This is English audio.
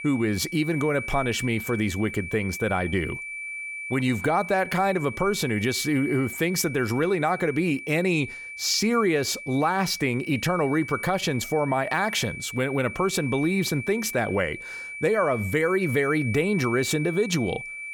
who is even going to punish me for these wicked things that I do when you've got that kind of a person who just who thinks that there's really not going to be any serious lasting eternal repercussions for my actions when, when a person believes and thinks that way they are a very very dangerous individual.